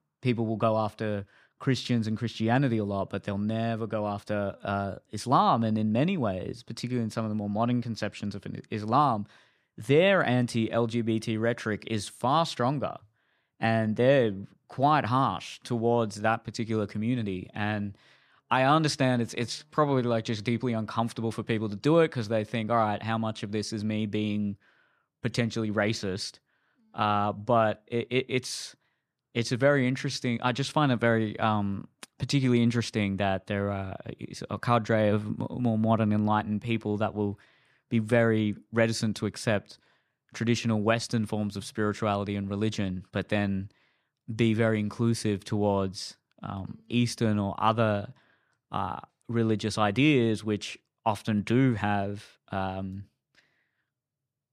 people will go after Christians and Christianity a lot, but they'll never go after uh, Islam. And in many ways, particularly in some of the more modern conceptions of Islam, their anti LGBT rhetoric is far stronger and they're quite harsh towards that particular community. And I understand it's it's probably like just deeply uncomfortable for people to do it because they think, all right, how much of this is me being potentially racist? Uh, but it, it, it's, it's a very interesting, I just find it very um, particularly interesting that there are a cadre of more modern, enlightened people that will be very reticent to accept traditional Western forms of spirituality and religion, but then be very inclusive towards um, Eastern or other. Uh, religious ideas, which often do have, um,